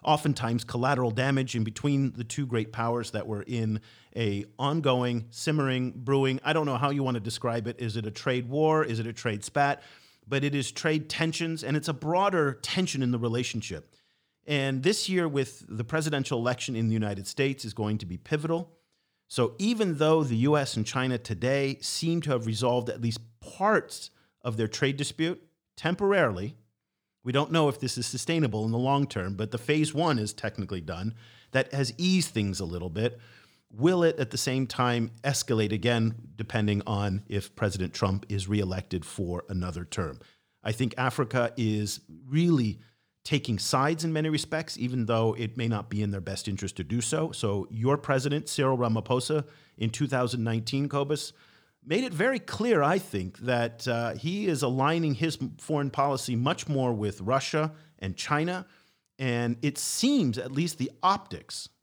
oftentimes collateral damage in between the two great powers that were in a ongoing simmering brewing i don't know how you want to describe it is it a trade war is it a trade spat but it is trade tensions and it's a broader tension in the relationship and this year with the presidential election in the united states is going to be pivotal so even though the us and china today seem to have resolved at least parts of their trade dispute temporarily we don't know if this is sustainable in the long term, but the phase one is technically done. That has eased things a little bit. Will it at the same time escalate again, depending on if President Trump is reelected for another term? I think Africa is really taking sides in many respects, even though it may not be in their best interest to do so. So, your president, Cyril Ramaphosa, in 2019, Cobus, Made it very clear, I think, that uh, he is aligning his foreign policy much more with Russia and China. And it seems, at least the optics,